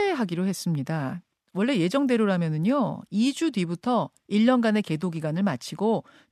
했습니다. 원래 예정대로라면은요, 2주 뒤부터 1년간의 계도기간을 마치고